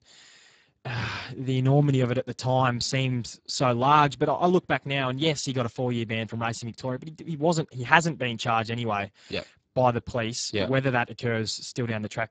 uh, the enormity of it at the time seemed so large but i, I look back now and yes he got a 4 year ban from racing victoria but he, he wasn't he hasn't been charged anyway yep. by the police yep. whether that occurs still down the